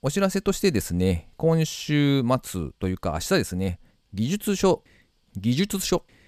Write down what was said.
お知らせとしてですね、今週末というか明日ですね、技術書、技術書